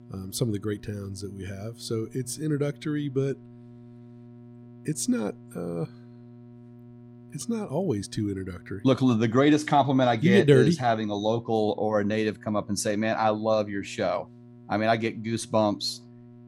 um, some of the great towns that we have. So it's introductory, but it's not uh, it's not always too introductory. Look, the greatest compliment I get, get is having a local or a native come up and say, "Man, I love your show." I mean, I get goosebumps,